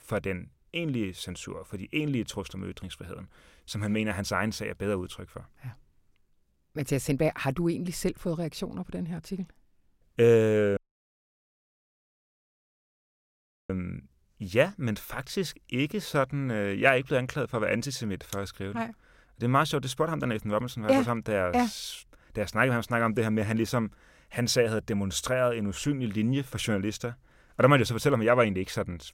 for den egentlige censur, for de egentlige trusler med ytringsfriheden, som han mener, at hans egen sag er bedre udtryk for. Ja. Men til at sende bag, har du egentlig selv fået reaktioner på den her artikel? Øh, ja, men faktisk ikke sådan. Øh, jeg er ikke blevet anklaget for at være antisemit, før jeg skrev det. Og det er meget sjovt, det spurgte ham, der næsten var der, ja. der, ja. snakkede med ham, snakkede om det her med, at han ligesom, han sagde, at havde demonstreret en usynlig linje for journalister. Og der må jeg jo så fortælle ham, at jeg var egentlig ikke sådan